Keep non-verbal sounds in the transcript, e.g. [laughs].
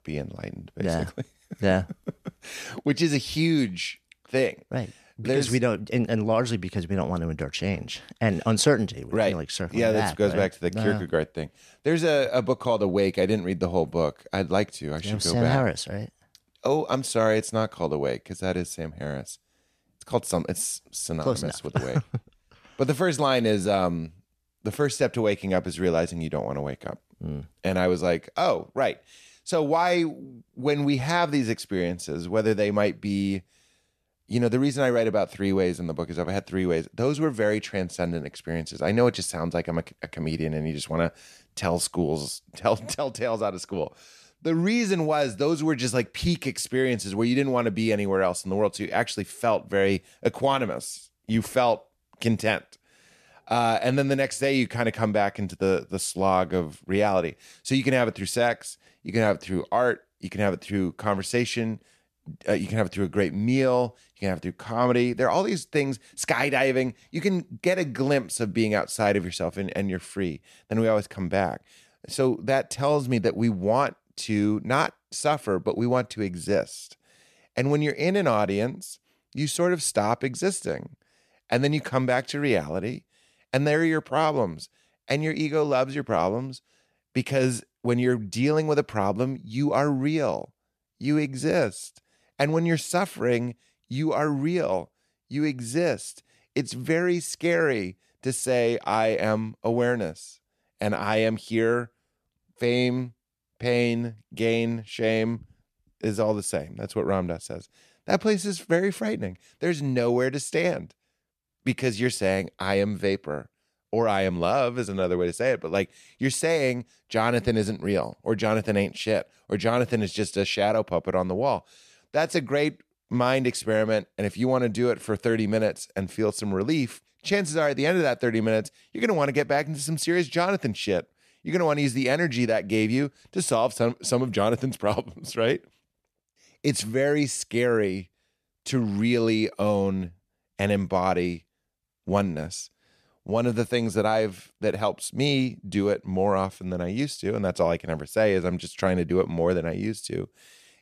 be enlightened, basically. Yeah. yeah. [laughs] Which is a huge thing. Right. Because There's... we don't and, and largely because we don't want to endure change and uncertainty. right can, like, Yeah, this back, goes right? back to the no, Kierkegaard yeah. thing. There's a, a book called Awake. I didn't read the whole book. I'd like to. I yeah, should go Sam back. Sam Harris, right? Oh, I'm sorry. It's not called Awake, because that is Sam Harris. It's called some it's synonymous with awake. [laughs] but the first line is um the first step to waking up is realizing you don't want to wake up and i was like oh right so why when we have these experiences whether they might be you know the reason i write about three ways in the book is i've had three ways those were very transcendent experiences i know it just sounds like i'm a, a comedian and you just want to tell schools tell tell tales out of school the reason was those were just like peak experiences where you didn't want to be anywhere else in the world so you actually felt very equanimous you felt content uh, and then the next day, you kind of come back into the, the slog of reality. So you can have it through sex. You can have it through art. You can have it through conversation. Uh, you can have it through a great meal. You can have it through comedy. There are all these things, skydiving. You can get a glimpse of being outside of yourself and, and you're free. Then we always come back. So that tells me that we want to not suffer, but we want to exist. And when you're in an audience, you sort of stop existing and then you come back to reality. And they're your problems. And your ego loves your problems because when you're dealing with a problem, you are real. You exist. And when you're suffering, you are real. You exist. It's very scary to say, I am awareness and I am here. Fame, pain, gain, shame is all the same. That's what Ramdas says. That place is very frightening. There's nowhere to stand. Because you're saying I am vapor or I am love is another way to say it. But like you're saying Jonathan isn't real or Jonathan ain't shit or Jonathan is just a shadow puppet on the wall. That's a great mind experiment. And if you want to do it for 30 minutes and feel some relief, chances are at the end of that 30 minutes, you're gonna want to get back into some serious Jonathan shit. You're gonna want to use the energy that gave you to solve some some of Jonathan's problems, right? It's very scary to really own and embody. Oneness. One of the things that I've that helps me do it more often than I used to, and that's all I can ever say is I'm just trying to do it more than I used to,